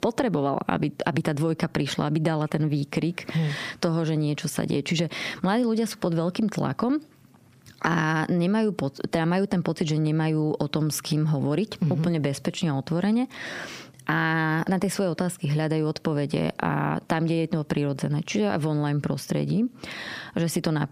potrebovala, aby, aby tá dvojka prišla, aby dala ten výkrik hmm. toho, že niečo sa deje. Čiže mladí ľudia sú pod veľkým tlakom a nemajú, teda majú ten pocit, že nemajú o tom s kým hovoriť hmm. úplne bezpečne a otvorene. A na tie svoje otázky hľadajú odpovede a tam, kde je to prirodzené, čiže aj v online prostredí, že si to